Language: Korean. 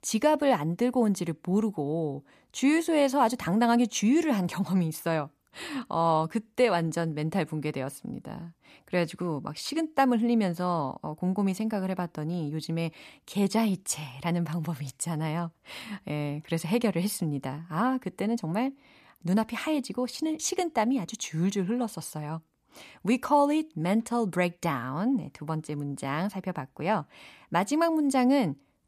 지갑을 안 들고 온지를 모르고, 주유소에서 아주 당당하게 주유를 한 경험이 있어요. 어, 그때 완전 멘탈 붕괴되었습니다. 그래가지고 막 식은땀을 흘리면서, 어, 곰곰이 생각을 해봤더니 요즘에 계좌이체라는 방법이 있잖아요. 예, 네, 그래서 해결을 했습니다. 아, 그 때는 정말 눈앞이 하얘지고 식은땀이 아주 줄줄 흘렀었어요. We call it mental breakdown. 네, 두 번째 문장 살펴봤고요. 마지막 문장은